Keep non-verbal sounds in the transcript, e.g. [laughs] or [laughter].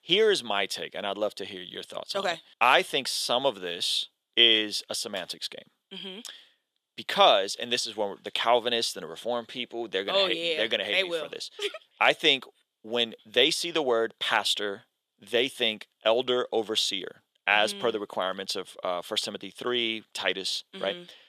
here is my take, and I'd love to hear your thoughts. on Okay. It. I think some of this is a semantics game, mm-hmm. because, and this is where the Calvinists and the Reformed people—they're going to oh, hate yeah. They're going to hate they me will. for this. [laughs] I think when they see the word pastor they think elder overseer as mm-hmm. per the requirements of first uh, timothy 3 titus mm-hmm. right